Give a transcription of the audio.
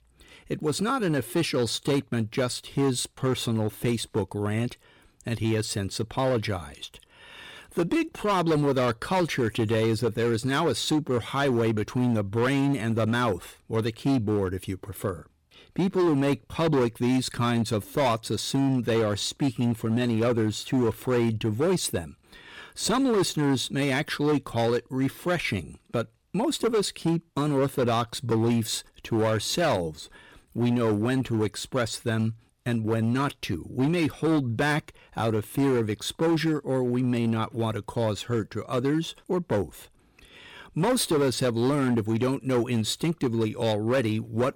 It was not an official statement, just his personal Facebook rant, and he has since apologized. The big problem with our culture today is that there is now a superhighway between the brain and the mouth, or the keyboard if you prefer. People who make public these kinds of thoughts assume they are speaking for many others too afraid to voice them. Some listeners may actually call it refreshing, but most of us keep unorthodox beliefs to ourselves. We know when to express them and when not to. We may hold back out of fear of exposure, or we may not want to cause hurt to others, or both. Most of us have learned, if we don't know instinctively already, what